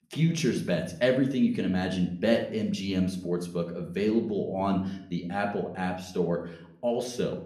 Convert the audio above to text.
futures bets everything you can imagine bet mgm sportsbook available on the apple app store also